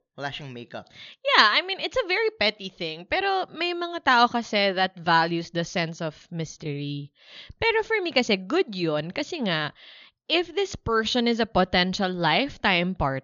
siyang makeup. Yeah, I mean, it's a very petty thing. Pero may mga tao kasi that values the sense of mystery. Pero for me kasi, good yun. Kasi nga... If this person is a potential lifetime